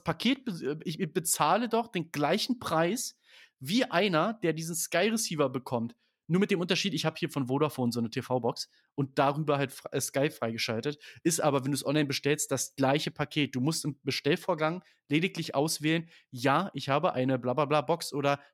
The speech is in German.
Paket. Ich bezahle doch den gleichen Preis wie einer, der diesen Sky-Receiver bekommt. Nur mit dem Unterschied, ich habe hier von Vodafone so eine TV-Box und darüber halt Sky freigeschaltet, ist aber, wenn du es online bestellst, das gleiche Paket. Du musst im Bestellvorgang lediglich auswählen, ja, ich habe eine bla bla bla Box oder